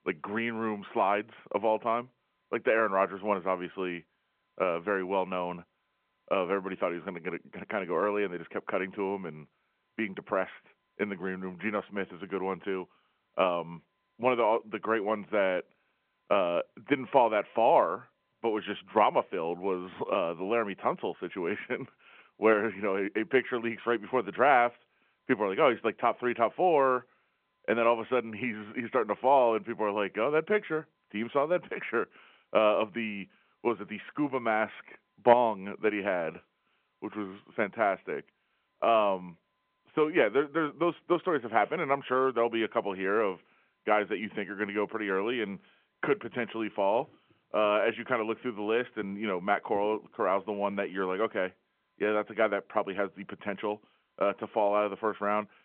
like green room slides of all time. Like the Aaron Rodgers one is obviously uh, very well known. Of everybody thought he was going to kind of go early, and they just kept cutting to him and being depressed in the green room. Geno Smith is a good one too. Um, one of the, the great ones that uh, didn't fall that far, but was just drama filled, was uh, the Laramie Tunsell situation, where you know a, a picture leaks right before the draft. People are like, "Oh, he's like top three, top four, and then all of a sudden he's he's starting to fall, and people are like, "Oh, that picture. Team saw that picture uh, of the what was it the scuba mask." bong that he had which was fantastic um, so yeah there, there's those those stories have happened and I'm sure there'll be a couple here of guys that you think are going to go pretty early and could potentially fall uh, as you kind of look through the list and you know Matt Corral Corral's the one that you're like okay yeah that's a guy that probably has the potential uh, to fall out of the first round